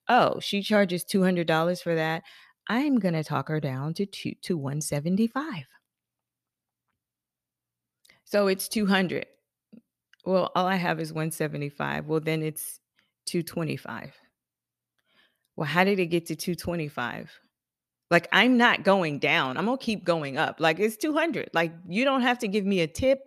oh she charges $200 for that i'm going to talk her down to two, to 175 so it's 200. Well, all I have is 175. Well, then it's 225. Well, how did it get to 225? Like, I'm not going down. I'm going to keep going up. Like, it's 200. Like, you don't have to give me a tip.